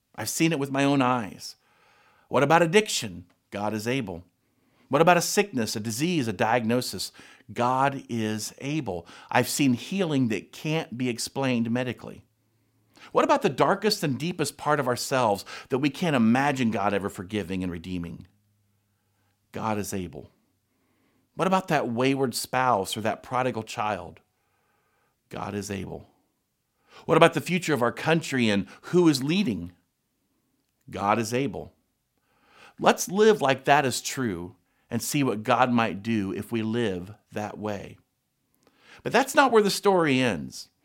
I've seen it with my own eyes. What about addiction? God is able. What about a sickness, a disease, a diagnosis? God is able. I've seen healing that can't be explained medically. What about the darkest and deepest part of ourselves that we can't imagine God ever forgiving and redeeming? God is able. What about that wayward spouse or that prodigal child? God is able. What about the future of our country and who is leading? God is able. Let's live like that is true and see what God might do if we live that way. But that's not where the story ends.